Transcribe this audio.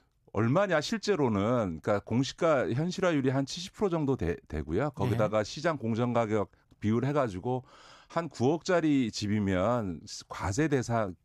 얼마냐? 실제로는 그러니까 공시가 현실화율이 한70% 정도 되고요. 거기다가 네. 시장 공정가격 비율 해가지고 한 9억짜리 집이면 과세 대상